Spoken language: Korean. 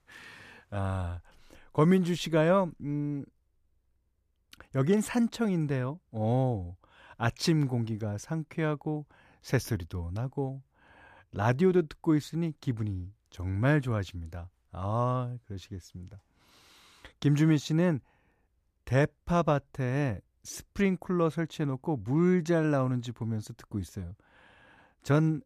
권민주 씨가요. 음. 여긴 산청인데요. 어 아침 공기가 상쾌하고 새소리도 나고 라디오도 듣고 있으니 기분이 정말 좋아집니다. 아 그러시겠습니다. 김주민 씨는 대파 밭에. 스프링 쿨러 설치해놓고 물잘 나오는지 보면서 듣고 있어요. 전